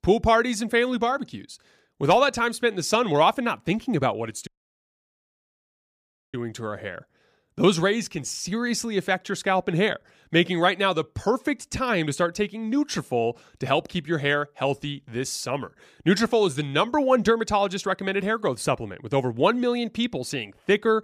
pool parties, and family barbecues. With all that time spent in the sun, we're often not thinking about what it's doing to our hair. Those rays can seriously affect your scalp and hair, making right now the perfect time to start taking Nutrafol to help keep your hair healthy this summer. Nutrafol is the number one dermatologist-recommended hair growth supplement, with over one million people seeing thicker,